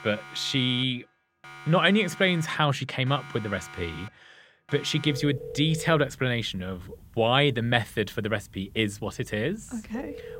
but she not only explains how she came up with the recipe, but she gives you a detailed explanation of why the method for the recipe is what it is, okay,